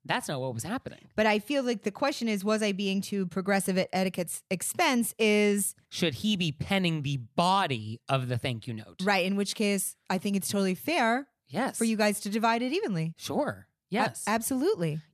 that's not what was happening. But I feel like the question is was I being too progressive at etiquette's expense is should he be penning the body of the thank you note. Right, in which case I think it's totally fair, yes, for you guys to divide it evenly. Sure. Yes. A- absolutely.